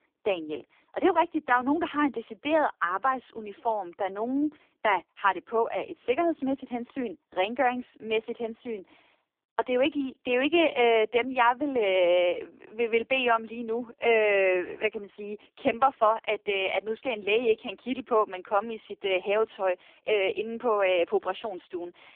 Daniel. Og det er jo rigtigt, der er jo nogen, der har en decideret arbejdsuniform. Der er nogen, der har det på af et sikkerhedsmæssigt hensyn, rengøringsmæssigt hensyn og det er jo ikke, det er jo ikke øh, dem jeg vil, øh, vil vil bede om lige nu øh, hvad kan man sige, kæmper for at øh, at nu skal en læge ikke have en kittel på men komme i sit øh, havetøj øh, inde på, øh, på operationsstuen.